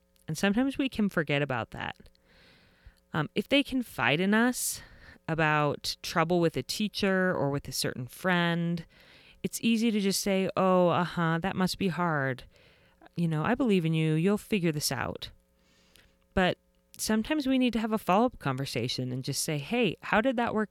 And sometimes we can forget about that. Um, if they confide in us about trouble with a teacher or with a certain friend, it's easy to just say, oh, uh huh, that must be hard. You know, I believe in you. You'll figure this out. But sometimes we need to have a follow up conversation and just say, hey, how did that